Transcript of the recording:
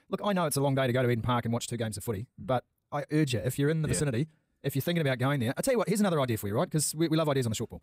look, I know it's a long day to go to Eden Park and watch two games of footy, but I urge you, if you're in the yeah. vicinity, if you're thinking about going there, I tell you what, here's another idea for you, right, because we, we love ideas on the short ball.